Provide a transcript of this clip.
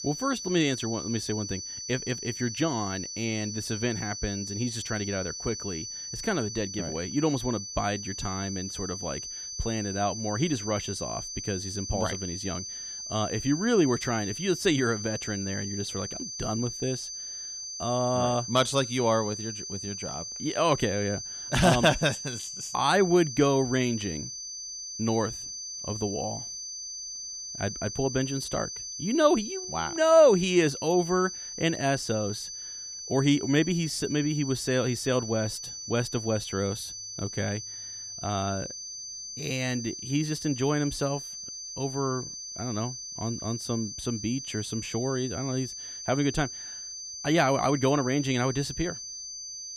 Well, first let me answer. One, let me say one thing. If, if if you're John and this event happens and he's just trying to get out of there quickly, it's kind of a dead giveaway. Right. You'd almost want to bide your time and sort of like plan it out more. He just rushes off because he's impulsive right. and he's young. Uh, if you really were trying, if you let's say you're a veteran there and you're just sort of like I'm done with this, uh, right. much like you are with your with your job. Yeah, okay, yeah. Um, I would go ranging north of the wall i'd, I'd pull a benjamin stark you know you wow no he is over in essos or he maybe he's maybe he was sailed he sailed west west of westeros okay uh and he's just enjoying himself over i don't know on on some some beach or some shore he's, i don't know he's having a good time uh, yeah I, w- I would go on a ranging and i would disappear